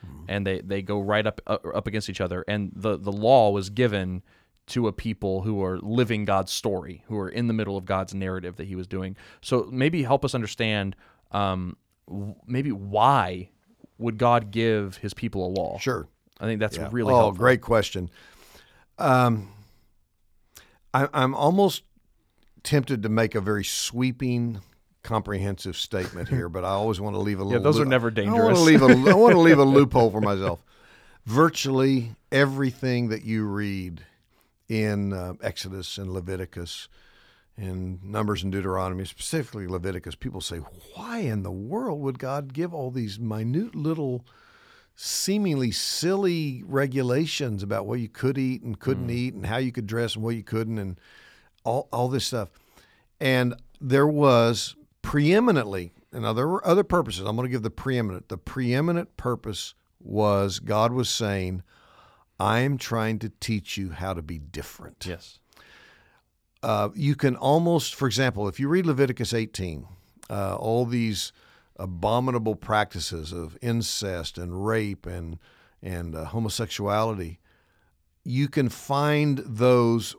and they, they go right up uh, up against each other. And the, the law was given to a people who are living God's story, who are in the middle of God's narrative that He was doing. So maybe help us understand. Um, w- maybe why would God give His people a law? Sure, I think that's yeah. really oh, helpful. great question. Um, I, i'm almost tempted to make a very sweeping, comprehensive statement here, but i always want to leave a loophole. Yeah, those loo- are never dangerous. I, I, want a, I want to leave a loophole for myself. virtually everything that you read in uh, exodus and leviticus, and numbers and deuteronomy, specifically leviticus, people say, why in the world would god give all these minute little. Seemingly silly regulations about what you could eat and couldn't mm. eat, and how you could dress and what you couldn't, and all all this stuff. And there was preeminently. And now there were other purposes. I'm going to give the preeminent. The preeminent purpose was God was saying, "I'm trying to teach you how to be different." Yes. Uh, you can almost, for example, if you read Leviticus 18, uh, all these. Abominable practices of incest and rape and, and uh, homosexuality, you can find those